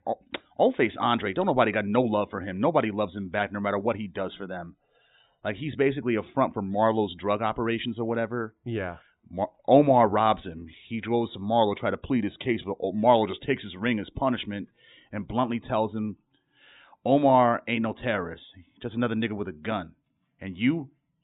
Old Face Andre, don't nobody got no love for him. Nobody loves him back, no matter what he does for them. Like he's basically a front for Marlo's drug operations or whatever. Yeah. Mar- Omar robs him. He goes to Marlo try to plead his case, but Marlo just takes his ring as punishment, and bluntly tells him, Omar ain't no terrorist, just another nigga with a gun, and you.